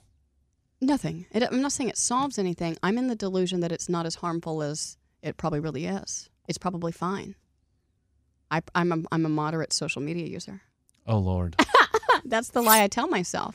Nothing. It, I'm not saying it solves anything. I'm in the delusion that it's not as harmful as it probably really is. It's probably fine. I, I'm, a, I'm a moderate social media user. Oh, Lord. that's the lie I tell